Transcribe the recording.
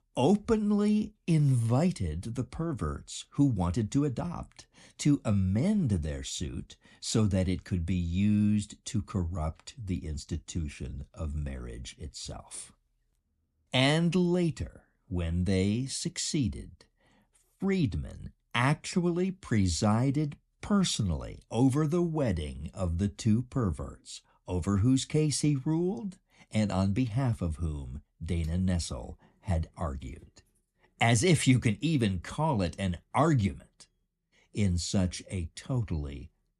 Openly invited the perverts who wanted to adopt to amend their suit so that it could be used to corrupt the institution of marriage itself. And later, when they succeeded, Friedman actually presided personally over the wedding of the two perverts over whose case he ruled and on behalf of whom Dana Nessel. Had argued, as if you can even call it an argument, in such a totally